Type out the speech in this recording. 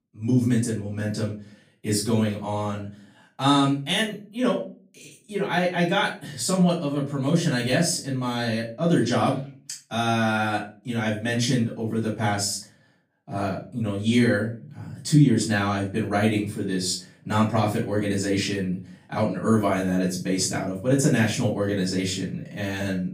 m- movement and momentum is going on. Um, and you know, you know, I, I got somewhat of a promotion, I guess, in my other job. Uh, you know, I've mentioned over the past uh, you know year, uh, two years now, I've been writing for this nonprofit organization out in Irvine that it's based out of, but it's a national organization. And